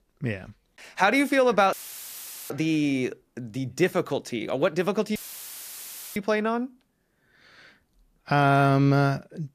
yeah, how do you feel about the the difficulty? what difficulty are you playing on? Um,